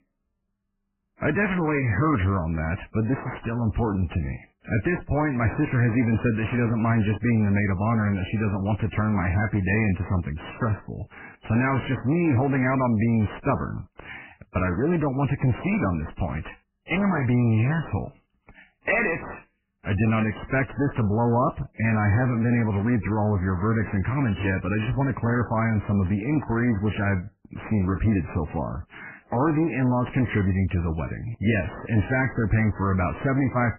I definitely heard her on that, but this is still important to me. At this point, my sister has even said that she doesn't mind just being the maid of honor and that she doesn't want to turn my happy day into something stressful. So now it's just me holding out on being stubborn. But I really don't want to concede on this point. Am I being the asshole? Edit! I did not expect this to blow up, and I haven't been able to read through all of your verdicts and comments yet, but I just want to clarify on some of the inquiries which I've seen repeated so far. Are the in laws contributing to the wedding? Yes. In fact, they're paying for about